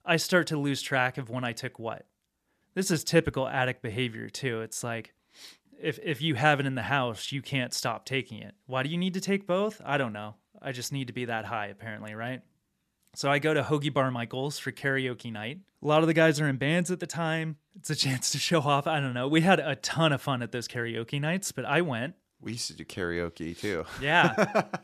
I start to lose track of when I took what. This is typical addict behavior, too. It's like, if, if you have it in the house, you can't stop taking it. Why do you need to take both? I don't know. I just need to be that high, apparently, right? So I go to Hoagie Bar Michaels for karaoke night. A lot of the guys are in bands at the time. It's a chance to show off. I don't know. We had a ton of fun at those karaoke nights, but I went. We used to do karaoke too. Yeah.